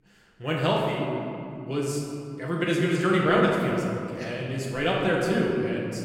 when healthy, was every bit as good as Journey Brown. It feels like, and is right up there too. And